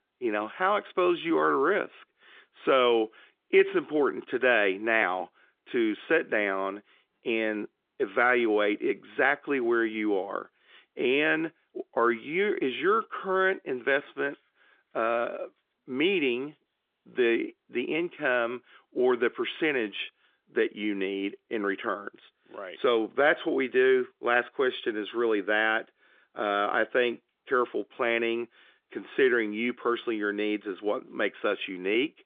you know, how exposed you are to risk. So it's important today now to sit down and evaluate exactly where you are. And are you is your current investment uh, meeting the the income or the percentage that you need in returns? right? So that's what we do. Last question is really that. Uh, I think careful planning. Considering you personally, your needs is what makes us unique,